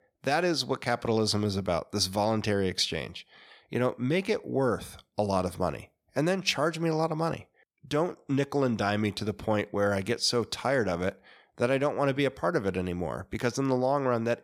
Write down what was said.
that is what capitalism is about, this voluntary exchange. You know, make it worth a lot of money. And then charge me a lot of money. Don't nickel and dime me to the point where I get so tired of it that I don't want to be a part of it anymore. Because in the long run, that